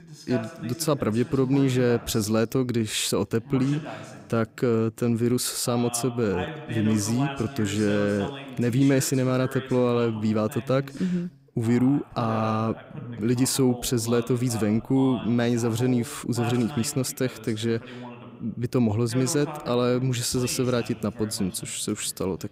Je docela pravděpodobný, že přes léto, když se oteplí, tak ten virus sám od sebe vymizí, protože nevíme, jestli nemá na teplo, ale bývá to tak. Mm-hmm u a lidi jsou přes léto víc venku, méně zavřený v uzavřených místnostech, takže by to mohlo zmizet, ale může se zase vrátit na podzim, což se už stalo